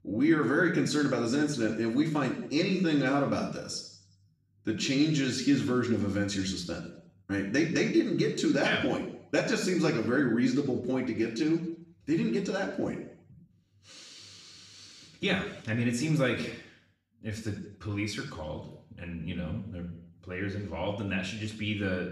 we are very concerned about this incident, and if we find anything out about this. That changes his version of events. You're suspended, right? They they didn't get to that yeah. point. That just seems like a very reasonable point to get to. They didn't get to that point. Yeah, I mean, it seems like if the police are called and you know there are players involved, then that should just be the